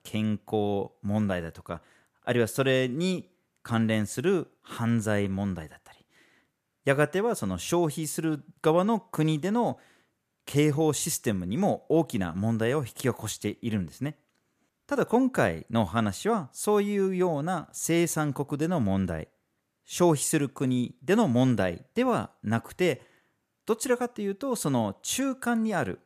健康問題だとかあるいはそれに関連する犯罪問題だったりやがてはその消費する側の国での警報システムにも大きな問題を引き起こしているんですねただ今回のお話はそういうような生産国での問題消費する国での問題ではなくてどちらかというとその中間にある